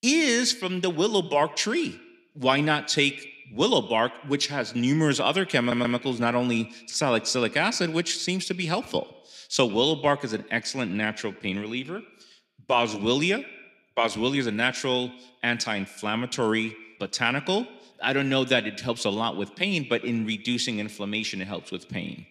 is from the willow bark tree. Why not take willow bark, which has numerous other chemicals, not only salicylic acid, which seems to be helpful? So, willow bark is an excellent natural pain reliever. Boswellia, Boswellia is a natural anti inflammatory botanical i don't know that it helps a lot with pain but in reducing inflammation it helps with pain